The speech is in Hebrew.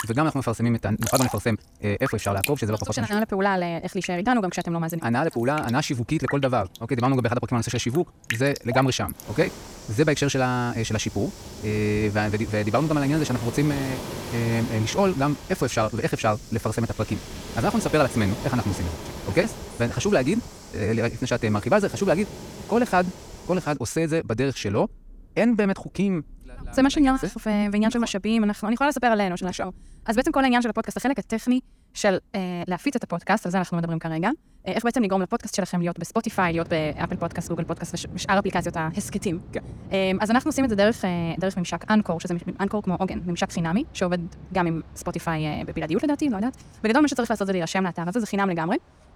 וגם אנחנו מפרסמים את ה... נוכל גם לפרסם איפה אפשר לעקוב, שזה לא פחות משהו. ברצות של הנעה לפעולה על איך להישאר איתנו, גם כשאתם לא מאזינים. הנעה לפעולה, הנעה שיווקית לכל דבר. אוקיי, okay. okay, דיברנו גם באחד הפרקים על הנושא של השיווק. זה לגמרי שם, אוקיי? זה בהקשר של, ה, של השיפור, אה, ו, ו, ודיברנו גם על העניין הזה שאנחנו רוצים אה, אה, אה, לשאול גם איפה אפשר ואיך אפשר לפרסם את הפרקים. כן. אז אנחנו נספר על עצמנו איך אנחנו עושים את זה, כן. אוקיי? אז, אז, וחשוב להגיד, אלי, אז... לפני שאת מרחיבה על זה, חשוב להגיד, כל אחד, כל אחד עושה את זה בדרך שלו. אין באמת חוקים... זה מה שעניין, ועניין של משאבים, אני יכולה לספר עלינו. אז בעצם כל העניין של הפודקאסט, החלק הטכני של להפיץ את הפודקאסט, על זה אנחנו מדברים כרגע, איך בעצם לגרום לפודקאסט שלכם להיות בספוטיפיי, להיות באפל פודקאסט, גוגל פודקאסט ושאר אפליקציות ההסכתים. כן. אז אנחנו עושים את זה דרך ממשק אנקור, שזה אנקור כמו עוגן, ממשק חינמי, שעובד... גם עם ספוטיפיי בבלעדיות לדעתי, לא יודעת. בגדול, מה שצריך לעשות זה להירשם לאתר הזה, זה חינם לגמרי,